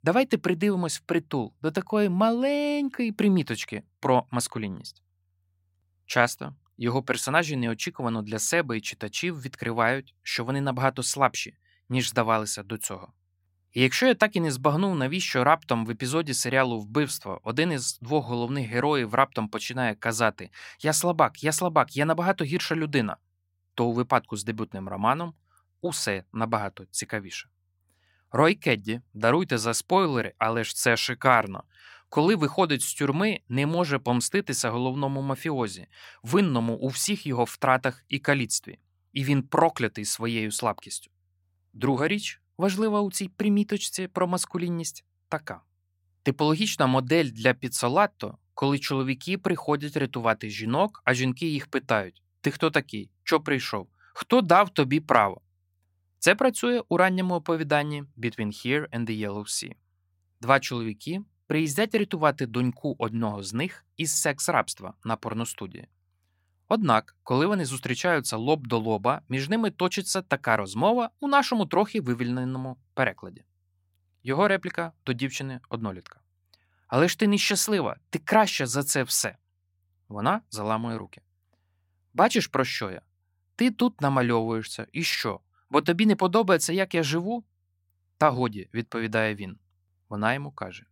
давайте придивимось в притул до такої маленької приміточки про маскулінність. Часто його персонажі неочікувано для себе і читачів відкривають, що вони набагато слабші, ніж здавалися до цього. І Якщо я так і не збагнув, навіщо раптом в епізоді серіалу вбивство один із двох головних героїв раптом починає казати: Я слабак, я слабак, я набагато гірша людина, то у випадку з дебютним романом усе набагато цікавіше. Рой Кедді, даруйте за спойлери, але ж це шикарно коли виходить з тюрми, не може помститися головному мафіозі, винному у всіх його втратах і каліцтві, і він проклятий своєю слабкістю. Друга річ. Важлива у цій приміточці про маскулінність така. Типологічна модель для підсолатто, коли чоловіки приходять рятувати жінок, а жінки їх питають: Ти хто такий, що прийшов? Хто дав тобі право? Це працює у ранньому оповіданні. «Between Here and the Yellow Sea». Два чоловіки приїздять рятувати доньку одного з них із секс рабства на порностудії. Однак, коли вони зустрічаються лоб до лоба, між ними точиться така розмова у нашому трохи вивільненому перекладі. Його репліка до дівчини однолітка. Але ж ти нещаслива, ти краща за це все. Вона заламує руки. Бачиш, про що я? Ти тут намальовуєшся, і що? Бо тобі не подобається, як я живу? Та годі, відповідає він. Вона йому каже: